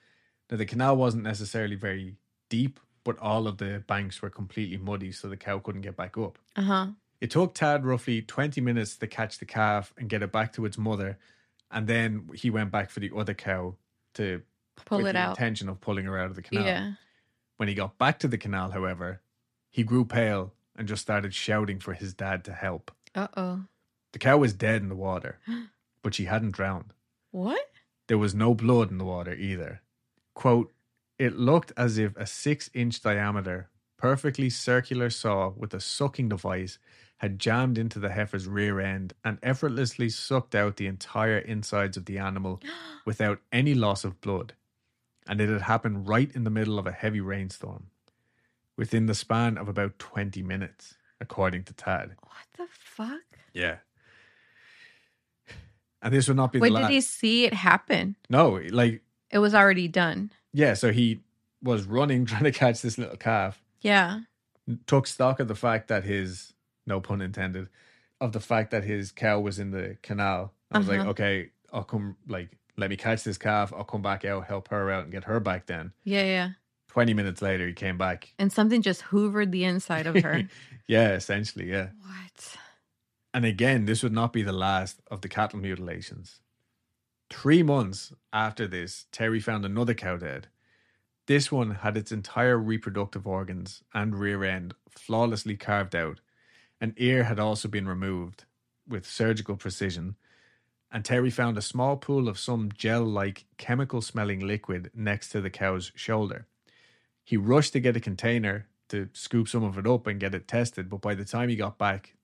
Now the canal wasn't necessarily very deep but all of the banks were completely muddy so the cow couldn't get back up. Uh-huh. It took Tad roughly 20 minutes to catch the calf and get it back to its mother and then he went back for the other cow to Pull with it the out. intention of pulling her out of the canal. Yeah. When he got back to the canal however he grew pale and just started shouting for his dad to help. Uh oh. The cow was dead in the water, but she hadn't drowned. What? There was no blood in the water either. Quote It looked as if a six inch diameter, perfectly circular saw with a sucking device had jammed into the heifer's rear end and effortlessly sucked out the entire insides of the animal without any loss of blood. And it had happened right in the middle of a heavy rainstorm, within the span of about 20 minutes, according to Tad. What the fuck? Yeah. And this would not be. When did he see it happen? No, like it was already done. Yeah. So he was running trying to catch this little calf. Yeah. Took stock of the fact that his no pun intended, of the fact that his cow was in the canal. I was uh-huh. like, okay, I'll come like let me catch this calf, I'll come back out, help her out and get her back then. Yeah, yeah. Twenty minutes later he came back. And something just hoovered the inside of her. yeah, essentially, yeah. What? And again, this would not be the last of the cattle mutilations. Three months after this, Terry found another cow dead. This one had its entire reproductive organs and rear end flawlessly carved out. An ear had also been removed with surgical precision. And Terry found a small pool of some gel like chemical smelling liquid next to the cow's shoulder. He rushed to get a container to scoop some of it up and get it tested but by the time he got back